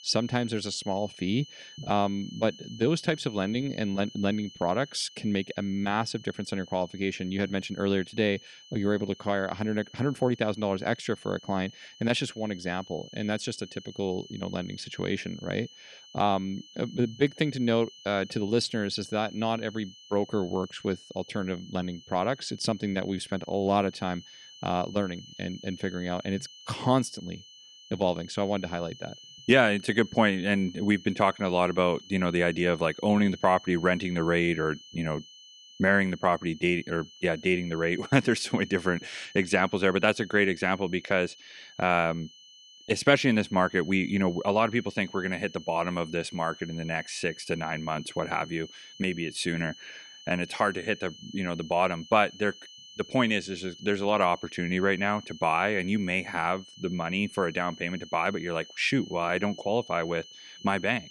Sometimes there's a small fee, um, but those types of lending and le- lending products can make a massive difference on your qualification. You had mentioned earlier today you were able to acquire 100, 140000 dollars extra for a client, and that's just one example, and that's just a typical you know lending situation, right? The um, big thing to note uh, to the listeners is that not every Broker works with alternative lending products. It's something that we've spent a lot of time uh, learning and and figuring out, and it's constantly evolving. So I wanted to highlight that. Yeah, it's a good point, and we've been talking a lot about you know the idea of like owning the property, renting the rate, or you know marrying the property, date or yeah dating the rate. There's so many different examples there, but that's a great example because. Um, Especially in this market, we you know a lot of people think we're going to hit the bottom of this market in the next six to nine months, what have you? Maybe it's sooner, and it's hard to hit the you know the bottom. But there, the point is, is there's, a, there's a lot of opportunity right now to buy, and you may have the money for a down payment to buy, but you're like, shoot, well I don't qualify with my